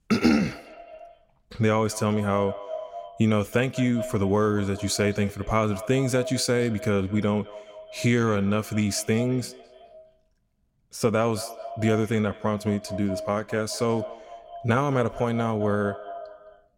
they always tell me how you know thank you for the words that you say thank you for the positive things that you say because we don't hear enough of these things so that was the other thing that prompted me to do this podcast so now i'm at a point now where